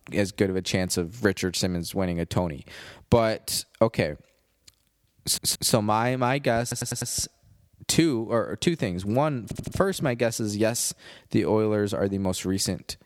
as good of a chance of Richard Simmons winning a Tony. But, okay. So, my, my guess, two or two things. One, first, my guess is yes, the Oilers are the most recent